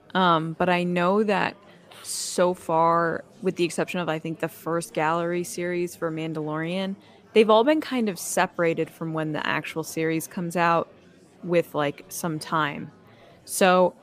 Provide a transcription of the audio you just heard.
um but i know that so far with the exception of i think the first gallery series for mandalorian They've all been kind of separated from when the actual series comes out with like some time. So